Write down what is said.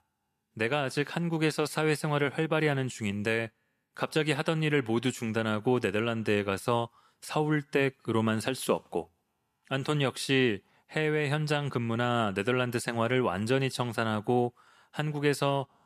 내가 아직 한국에서 사회생활을 활발히 하는 중인데 갑자기 하던 일을 모두 중단하고 네덜란드에 가서 서울댁으로만 살수 없고, 안톤 역시 해외 현장 근무나 네덜란드 생활을 완전히 청산하고 한국에서